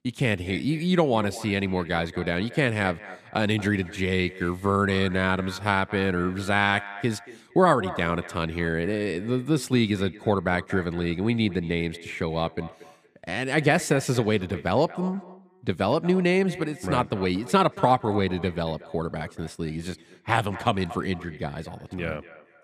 you can't hit. you don't want to see any more guys go down. You can't have an injury to Jake or Vernon Adams happen or Zach cuz we're already down a ton here and it, this league is a quarterback-driven league and we need the names to show up and and I guess this is a way to develop them develop new names but it's right. not the way it's not a proper way to develop quarterbacks in this league it's just have them come in for injured guys all the time yeah.